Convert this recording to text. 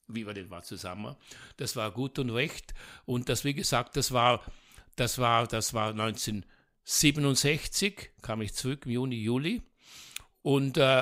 wie wir denn war zusammen, das war gut und recht und das, wie gesagt, das war das war, das war 1967, kam ich zurück im Juni, Juli und äh,